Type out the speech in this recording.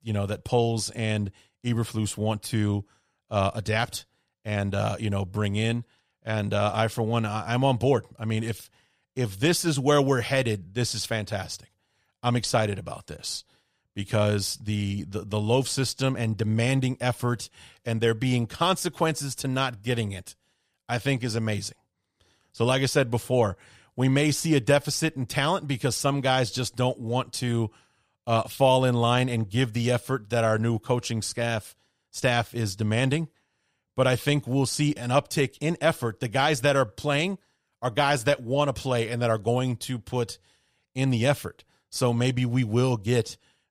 you know that polls and abrfluce want to uh, adapt and uh you know bring in and uh, i for one I, i'm on board i mean if if this is where we're headed this is fantastic i'm excited about this because the, the the loaf system and demanding effort and there being consequences to not getting it i think is amazing so like i said before we may see a deficit in talent because some guys just don't want to uh, fall in line and give the effort that our new coaching staff Staff is demanding, but I think we'll see an uptick in effort. The guys that are playing are guys that want to play and that are going to put in the effort. So maybe we will get